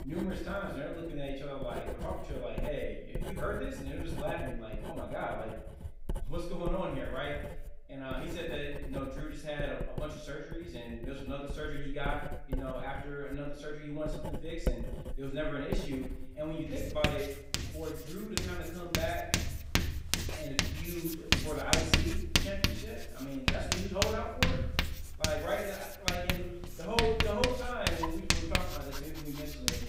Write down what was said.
numerous times. And they're looking at each other like, we're talking to each other like, hey, you heard this? And they're just laughing like, oh, my God, like, what's going on here, right? and uh, he said that you know Drew just had a, a bunch of surgeries and there was another surgery he got you know after another surgery he wanted something fixed and there was never an issue and when you think about it for Drew to kind of come back and a few for the IC championship I mean that's what he was holding out for like right like in the whole the whole time when we were talking about this even we mentioned it